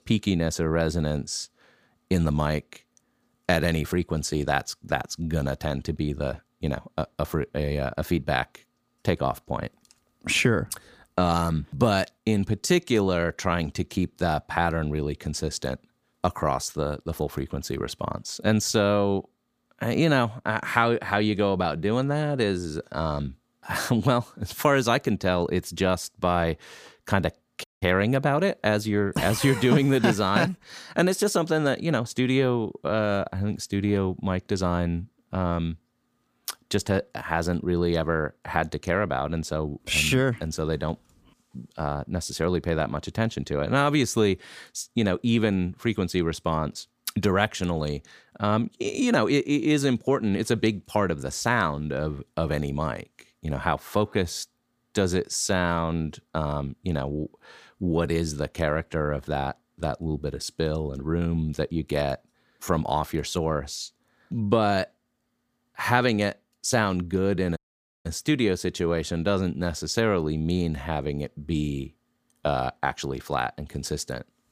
peakiness or resonance. In the mic, at any frequency, that's that's gonna tend to be the you know a a, a, a feedback takeoff point. Sure, um, but in particular, trying to keep that pattern really consistent across the the full frequency response. And so, you know, how how you go about doing that is, um, well, as far as I can tell, it's just by kind of caring about it as you're as you're doing the design and it's just something that you know studio uh i think studio mic design um just ha- hasn't really ever had to care about and so and, sure and so they don't uh necessarily pay that much attention to it and obviously you know even frequency response directionally um you know it, it is important it's a big part of the sound of of any mic you know how focused does it sound, um, you know? What is the character of that that little bit of spill and room that you get from off your source? But having it sound good in a studio situation doesn't necessarily mean having it be uh, actually flat and consistent